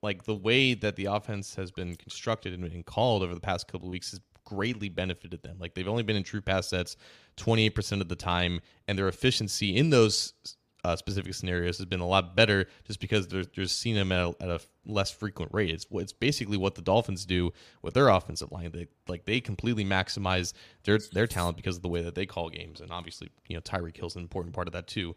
like the way that the offense has been constructed and been called over the past couple of weeks has greatly benefited them. Like they've only been in true pass sets twenty eight percent of the time, and their efficiency in those. Uh, specific scenarios has been a lot better just because there's they're seen them at a, at a less frequent rate. It's it's basically what the dolphins do with their offensive line. They like, they completely maximize their, their talent because of the way that they call games. And obviously, you know, Tyree kills an important part of that too,